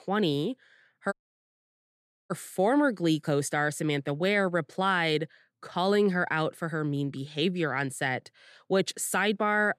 her former Glee co star, Samantha Ware, replied, Calling her out for her mean behavior on set. Which sidebar,